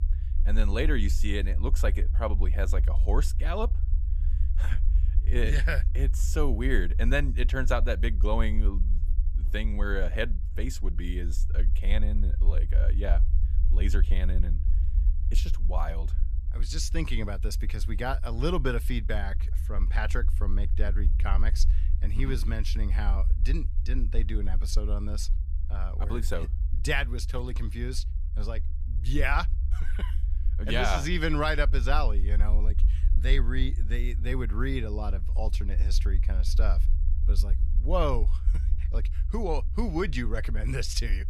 and then later you see it and it looks like it probably has like a horse gallop it, yeah. it's so weird and then it turns out that big glowing thing where a head face would be is a cannon like a uh, yeah laser cannon and it's just wild i was just thinking about this because we got a little bit of feedback from patrick from make dad read comics and he mm-hmm. was mentioning how didn't didn't they do an episode on this uh, i believe so dad was totally confused i was like yeah. and yeah this is even right up his alley you know like they read they they would read a lot of alternate history kind of stuff was like whoa, like who who would you recommend this to you?